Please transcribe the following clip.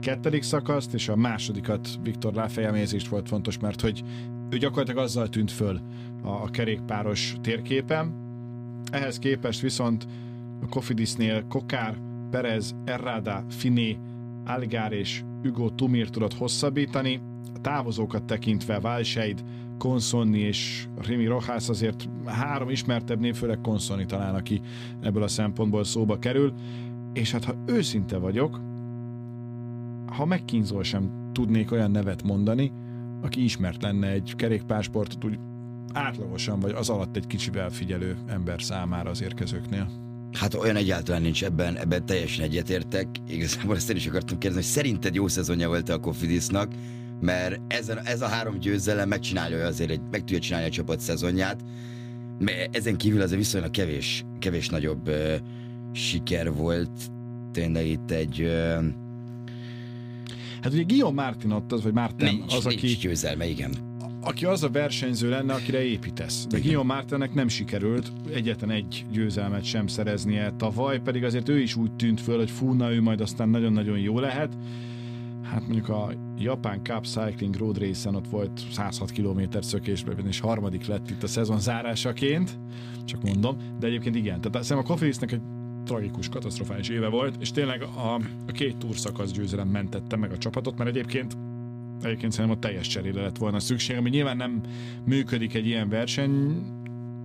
szakaszt, és a másodikat Viktor Láfejemézést volt fontos, mert hogy ő gyakorlatilag azzal tűnt föl a, a kerékpáros térképen. Ehhez képest viszont a Kofidisnél Kokár, Perez, Errada, Finé, Algár és Hugo Tumir tudott hosszabbítani távozókat tekintve Válseid, Konszonni és Rémi Rohász azért három ismertebb név, főleg Konszonni talán, aki ebből a szempontból szóba kerül. És hát ha őszinte vagyok, ha megkínzol sem tudnék olyan nevet mondani, aki ismert lenne egy kerékpásportot úgy átlagosan, vagy az alatt egy kicsivel figyelő ember számára az érkezőknél. Hát olyan egyáltalán nincs ebben, ebben teljesen egyetértek. Igazából ezt is akartam kérdezni, hogy szerinted jó szezonja volt a a mert ezen, ez a három győzelem megcsinálja azért, egy, meg tudja csinálni a csapat szezonját, mert ezen kívül azért viszonylag kevés, kevés nagyobb uh, siker volt tényleg itt egy uh, hát ugye Guillaume Martin ott vagy Martin, mink, az, vagy Márten az, aki győzelme, igen a, aki az a versenyző lenne, akire építesz, de Guillaume mártenek nem sikerült egyetlen egy győzelmet sem szereznie tavaly, pedig azért ő is úgy tűnt föl, hogy fújna ő majd aztán nagyon-nagyon jó lehet. Hát mondjuk a Japán Cup Cycling Road részen ott volt 106 km szökésben, és harmadik lett itt a szezon zárásaként, csak mondom, de egyébként igen. Tehát szem a coffee egy tragikus, katasztrofális éve volt, és tényleg a, a két az győzelem mentette meg a csapatot, mert egyébként Egyébként szerintem a teljes cserére lett volna szükség, ami nyilván nem működik egy ilyen